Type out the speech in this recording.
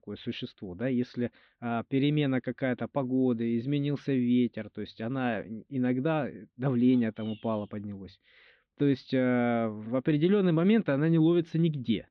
существо. Да? Если а, перемена какая-то погоды, изменился ветер, то есть она иногда давление там упало, поднялось. То есть а, в определенный момент она не ловится нигде.